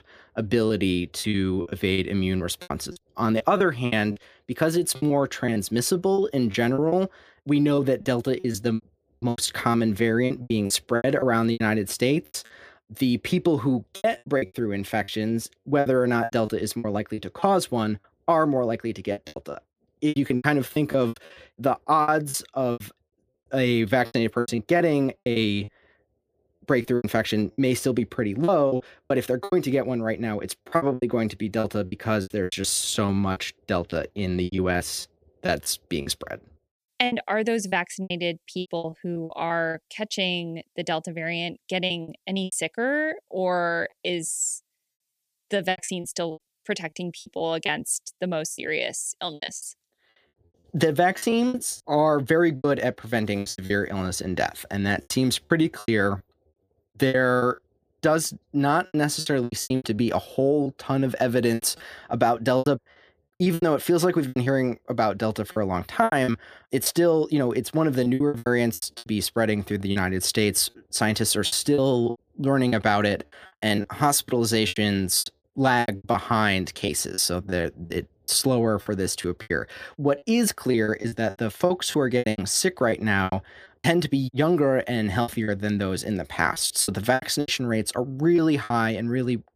Ability to evade immune responses. On the other hand, because it's more transmissible in general, we know that Delta is the most common variant being spread around the United States. The people who get breakthrough infections, whether or not Delta is more likely to cause one, are more likely to get Delta. If you can kind of think of the odds of a vaccinated person getting a Breakthrough infection may still be pretty low, but if they're going to get one right now, it's probably going to be Delta because there's just so much Delta in the US that's being spread. And are those vaccinated people who are catching the Delta variant getting any sicker, or is the vaccine still protecting people against the most serious illness? The vaccines are very good at preventing severe illness and death, and that seems pretty clear there does not necessarily seem to be a whole ton of evidence about delta even though it feels like we've been hearing about delta for a long time it's still you know it's one of the newer variants to be spreading through the united states scientists are still learning about it and hospitalizations Lag behind cases. So it's slower for this to appear. What is clear is that the folks who are getting sick right now tend to be younger and healthier than those in the past. So the vaccination rates are really high and really